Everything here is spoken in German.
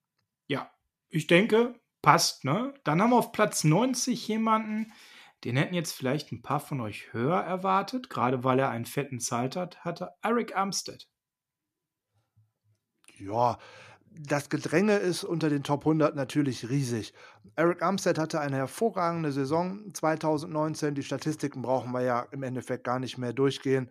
Ja, ich denke, passt. Ne? Dann haben wir auf Platz 90 jemanden. Den hätten jetzt vielleicht ein paar von euch höher erwartet, gerade weil er einen fetten Zeit hat, hatte Eric Armstead. Ja, das Gedränge ist unter den Top 100 natürlich riesig. Eric Armstead hatte eine hervorragende Saison 2019. Die Statistiken brauchen wir ja im Endeffekt gar nicht mehr durchgehen.